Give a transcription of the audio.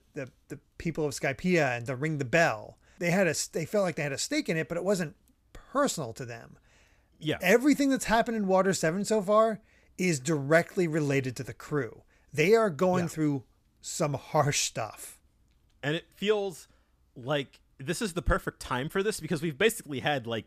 the, the people of Skypea and to ring the bell, they had a, they felt like they had a stake in it. But it wasn't personal to them. Yeah, everything that's happened in Water Seven so far is directly related to the crew. They are going yeah. through some harsh stuff, and it feels like this is the perfect time for this, because we've basically had